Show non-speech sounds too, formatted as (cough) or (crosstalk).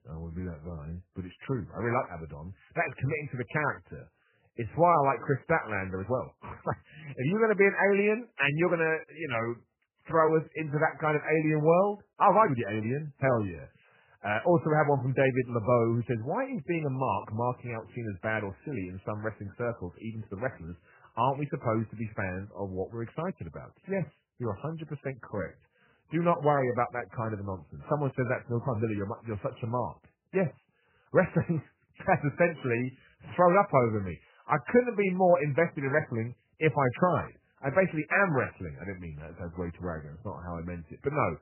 I don't want to be that guy, but it's true. I really like Abaddon. That is committing to the character. It's why I like Chris Statlander as well. (laughs) like, if you're going to be an alien and you're going to, you know, throw us into that kind of alien world, I'll ride with you, alien. Hell yeah. Uh, also, we have one from David Lebeau who says, "Why is being a mark, marking out, seen as bad or silly in some wrestling circles? Even to the wrestlers, aren't we supposed to be fans of what we're excited about?" Yes, you're hundred percent correct. Do not worry about that kind of nonsense. Someone says that to me all the time, Miller. You're you're such a mark. Yes, wrestling (laughs) has essentially thrown up over me. I couldn't be more invested in wrestling if I tried. I basically am wrestling. I didn't mean that. That sounds way too arrogant. It's not how I meant it. But no,